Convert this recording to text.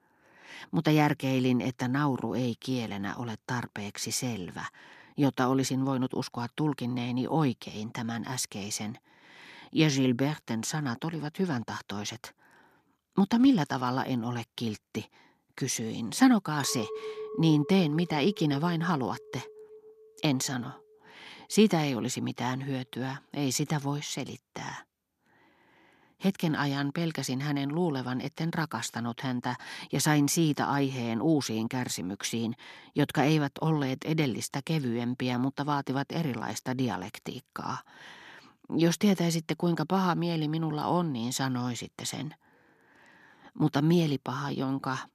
mutta järkeilin, että nauru ei kielenä ole tarpeeksi selvä, jotta olisin voinut uskoa tulkinneeni oikein tämän äskeisen. Ja Gilberten sanat olivat hyvän tahtoiset. Mutta millä tavalla en ole kiltti, kysyin. Sanokaa se, niin teen mitä ikinä vain haluatte. En sano. Siitä ei olisi mitään hyötyä, ei sitä voi selittää. Hetken ajan pelkäsin hänen luulevan, etten rakastanut häntä ja sain siitä aiheen uusiin kärsimyksiin, jotka eivät olleet edellistä kevyempiä, mutta vaativat erilaista dialektiikkaa. Jos tietäisitte, kuinka paha mieli minulla on, niin sanoisitte sen. Mutta mielipaha, jonka,